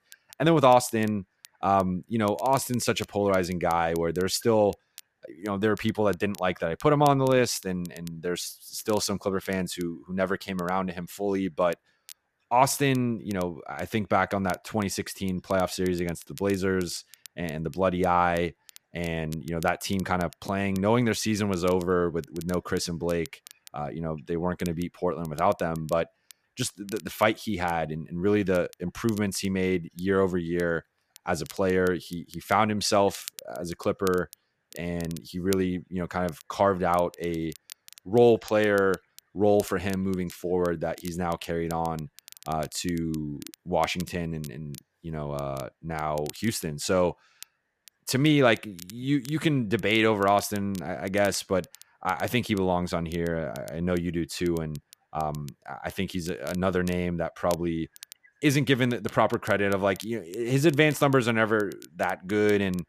And then with Austin, um, you know, Austin's such a polarizing guy where there's still you know there are people that didn't like that i put him on the list and, and there's still some clipper fans who who never came around to him fully but austin you know i think back on that 2016 playoff series against the blazers and the bloody eye and you know that team kind of playing knowing their season was over with with no chris and blake uh, you know they weren't going to beat portland without them but just the, the fight he had and, and really the improvements he made year over year as a player he he found himself as a clipper and he really you know kind of carved out a role player role for him moving forward that he's now carried on uh, to washington and, and you know uh, now houston so to me like you you can debate over austin i, I guess but I, I think he belongs on here i, I know you do too and um, i think he's a, another name that probably isn't given the proper credit of like you know, his advanced numbers are never that good and